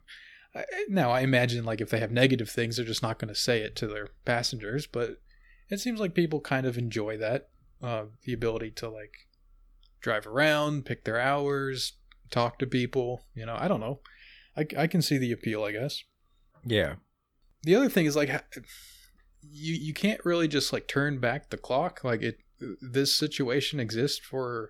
I, now, I imagine, like, if they have negative things, they're just not going to say it to their passengers, but it seems like people kind of enjoy that, uh, the ability to like drive around, pick their hours, talk to people, you know, I don't know. I, I can see the appeal, I guess. Yeah. The other thing is like, you, you can't really just like turn back the clock. Like it, this situation exists for